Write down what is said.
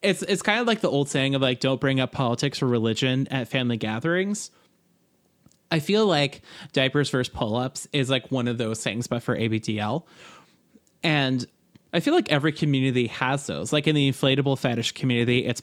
it's it's kind of like the old saying of like don't bring up politics or religion at family gatherings I feel like diapers versus pull ups is like one of those things, but for ABDL. And I feel like every community has those. Like in the inflatable fetish community, it's